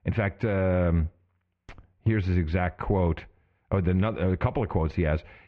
In fact, um, here's his exact quote. Oh, the not- a couple of quotes he has.